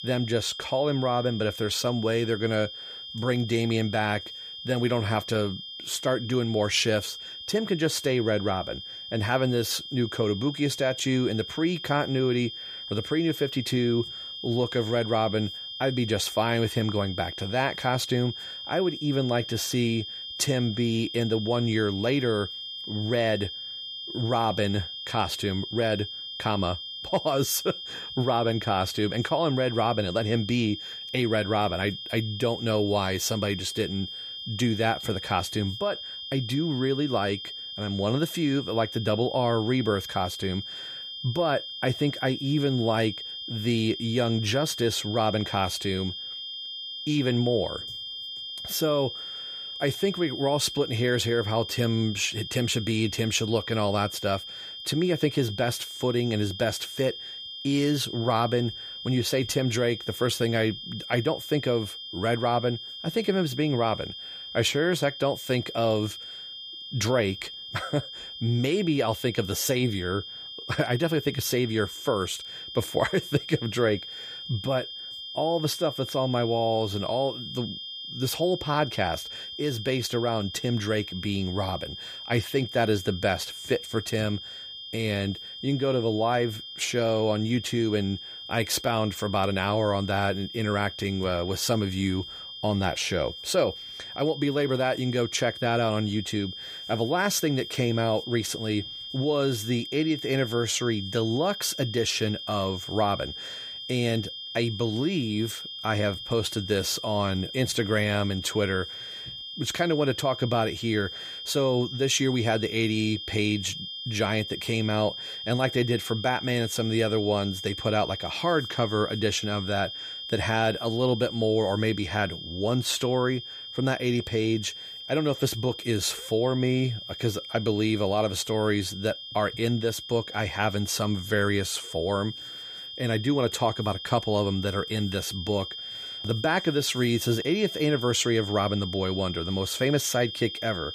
them just call him robin but if there's some way they're going to bring damien back then we don't have to Start doing more shifts. Tim can just stay Red Robin, and having this new Kotobukiya statue in the pre-continuity or the pre-New Fifty Two look of Red Robin, I'd be just fine with him going back to that costume. I would even like to see Tim be in the one-year later Red Robin costume, Red comma pause Robin costume, and call him Red Robin and let him be a Red Robin. I I don't know why somebody just didn't. Do that for the costume, but I do really like, and I'm one of the few that like the double R rebirth costume. But I think I even like the Young Justice Robin costume even more. So I think we we're all splitting hairs here of how Tim Tim should be, Tim should look, and all that stuff. To me, I think his best footing and his best fit is Robin when you say Tim Drake the first thing I I don't think of Red Robin I think of him as being Robin I sure as heck don't think of Drake maybe I'll think of the savior I definitely think of savior first before I think of Drake but all the stuff that's on my walls and all the this whole podcast is based around Tim Drake being Robin I think that is the best fit for Tim and you can go to the live show on youtube and i expound for about an hour on that and interacting uh, with some of you on that show so i won't belabor that you can go check that out on youtube the last thing that came out recently was the 80th anniversary deluxe edition of robin and i believe i have posted this on instagram and twitter just kind of want to talk about it here. So this year we had the eighty-page giant that came out, and like they did for Batman and some of the other ones, they put out like a hardcover edition of that that had a little bit more, or maybe had one story from that eighty-page. I don't know if this book is for me because I believe a lot of the stories that are in this book I have in some various form, and I do want to talk about a couple of them that are in this book the back of this reads says, 80th anniversary of Robin the Boy Wonder the most famous sidekick ever